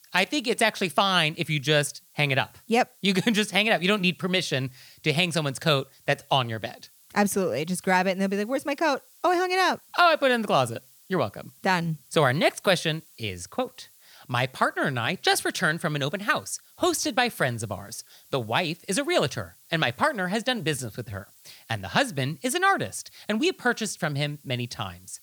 I think it's actually fine if you just hang it up. Yep. You can just hang it up. You don't need permission to hang someone's coat that's on your bed. Absolutely. Just grab it and they'll be like, where's my coat? Oh, I hung it up. Oh, I put it in the closet. You're welcome. Done. So our next question is, quote my partner and i just returned from an open house hosted by friends of ours the wife is a realtor and my partner has done business with her and the husband is an artist and we purchased from him many times